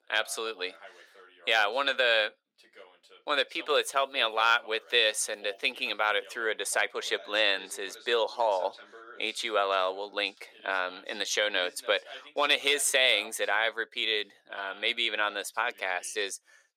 absolutely yeah one of the one of the people that's helped me a lot with this and thinking about it through a discipleship lens is bill hall h-u-l-l we will link um, in the show notes but one of his sayings that i've repeated uh, maybe even on this podcast is